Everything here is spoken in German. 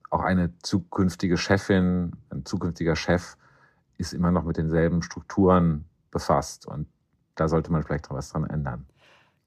auch eine zukünftige Chefin, ein zukünftiger Chef ist immer noch mit denselben Strukturen befasst und da sollte man vielleicht noch was dran ändern.